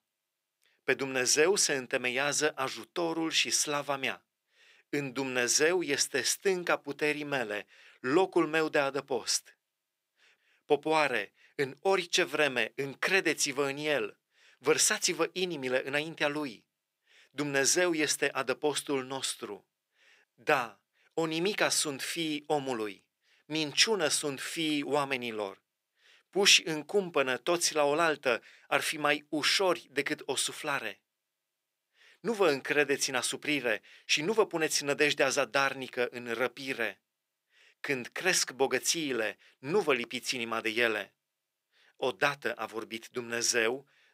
Pe Dumnezeu se întemeiază ajutorul și slava mea. În Dumnezeu este stânca puterii mele, locul meu de adăpost. Popoare, în orice vreme, încredeți-vă în El, vărsați-vă inimile înaintea Lui. Dumnezeu este adăpostul nostru. Da, onimica sunt fii omului, minciună sunt fii oamenilor puși în cumpănă, toți la oaltă, ar fi mai ușori decât o suflare. Nu vă încredeți în asuprire și nu vă puneți nădejdea zadarnică în răpire. Când cresc bogățiile, nu vă lipiți inima de ele. Odată a vorbit Dumnezeu,